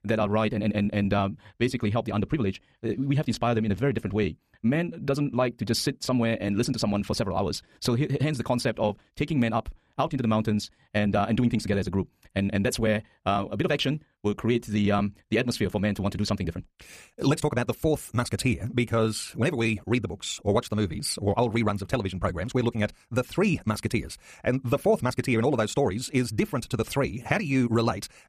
that are right and, and, and, and um, basically help the underprivileged, uh, we have to inspire them in a very different way. Man doesn't like to just sit somewhere and listen to someone for several hours. So, hence the concept of taking men up out into the mountains. And, uh, and doing things together as a group. And, and that's where, uh, a bit of action will create the, um, the atmosphere for men to want to do something different. Let's talk about the fourth musketeer because whenever we read the books or watch the movies or old reruns of television programs, we're looking at the three musketeers and the fourth musketeer in all of those stories is different to the three. How do you relate